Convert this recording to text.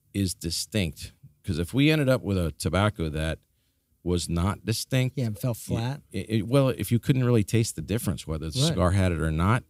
is distinct because if we ended up with a tobacco that was not distinct. Yeah, it fell flat. It, it, well, if you couldn't really taste the difference whether the right. cigar had it or not,